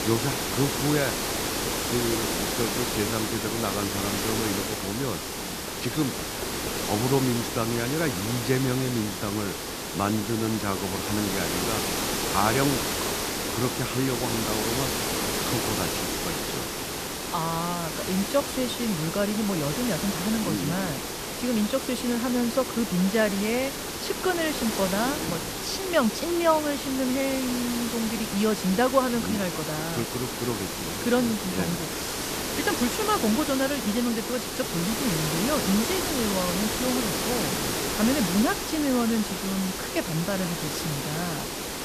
요새 그 후에 그 저렇게 제삼재대로 나간 사람들 뭐 이런 거 보면 음. 지금 더불어민주당이 아니라 이재명의 민주당을 만드는 작업을 하는 게 아닌가 가령 그, 그렇게 하려고 한다고 그러면 큰코 다칠 수가 있죠. 아 그러니까 인적쇄신 물갈이는 뭐 여든야든 여든 다 하는 거지만 음, 예. 지금 인적쇄신을 하면서 그 빈자리에 측근을 심거나 예. 뭐 친명 찐명을 심는 행동들이 이어진다고 하면 음, 큰일 날 거다. 그렇 그러, 그렇 그러, 그러겠죠. 그런 예, 지금 경고. 예. 일단, 불출마 권고 전화를 이재명 대표가 직접 돌리고 있는데요. 인재근 의원은 수용을 했고, 네. 반면에 문학진 의원은 지금 크게 반발을 하고 있습니다.